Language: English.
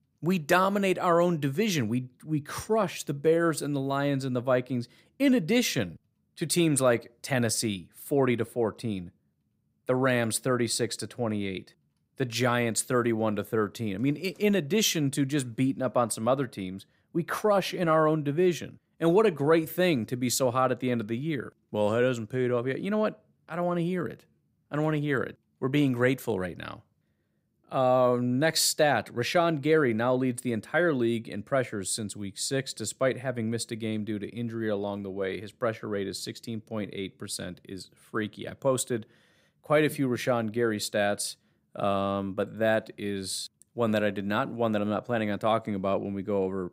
We dominate our own division. We, we crush the Bears and the Lions and the Vikings in addition to teams like Tennessee 40 to 14, the Rams 36 to 28, the Giants 31 to 13. I mean in addition to just beating up on some other teams, we crush in our own division. And what a great thing to be so hot at the end of the year. Well, it hasn't paid off yet. You know what? I don't want to hear it. I don't want to hear it. We're being grateful right now. Uh next stat, Rashan Gary now leads the entire league in pressures since week 6 despite having missed a game due to injury along the way. His pressure rate is 16.8% is freaky. I posted quite a few Rashan Gary stats um but that is one that I did not one that I'm not planning on talking about when we go over